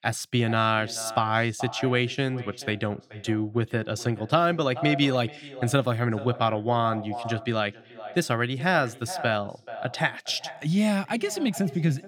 espionage, spy situations, which they don't do with it a single time. But like, maybe like instead of like having to whip out a wand, you can just be like, this already has the spell. Attached. Yeah, I guess it makes sense because